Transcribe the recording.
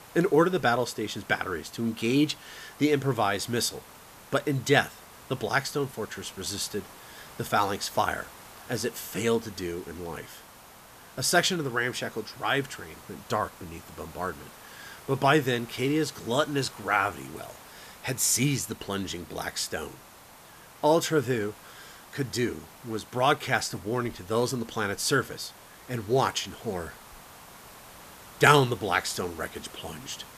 and ordered the battle station's batteries to engage the improvised missile. But in death, the Blackstone Fortress resisted the Phalanx fire as it failed to do in life. A section of the ramshackle drivetrain went dark beneath the bombardment, but by then Katia's gluttonous gravity well had seized the plunging black stone. All Trevue could do was broadcast a warning to those on the planet's surface and watch in horror. Down the Blackstone wreckage plunged,